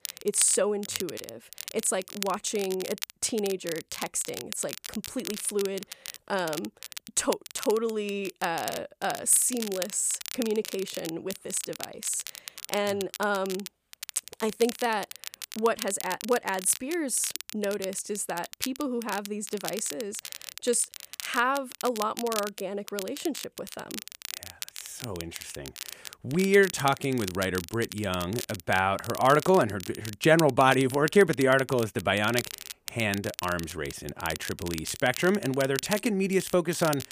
It's so intuitive. It's like watching a teenager texting. It's like completely fluid, um, to- totally uh, uh, seamless communication with this device. And um, I think that what, has ad- what Ad Spears noticed is that people who have these devices just have a lot more organic relationship with them. So interesting. We're talking with writer Britt Young about her article and her, her general body of work here. But the article is The Bionic Hand Arms Race in IEEE Spectrum and whether tech and media's focus on